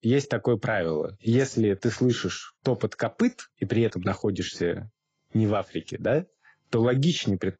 Есть такое правило. Если ты слышишь топот копыт, и при этом находишься не в Африке, да, то логичнее